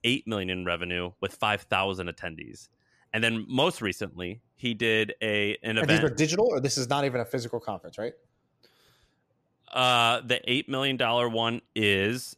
eight million in revenue with five thousand attendees. And then most recently he did a an event. And these are digital, or this is not even a physical conference, right? Uh, the eight million dollar one is